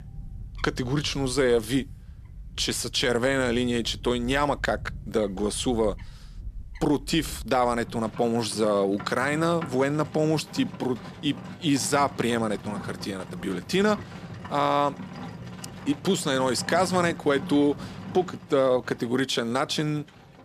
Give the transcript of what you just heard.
категорично заяви, че са червена линия и че той няма как да гласува против даването на помощ за Украина, военна помощ и, и, и за приемането на хартияната бюлетина, а, и пусна едно изказване, което по категоричен начин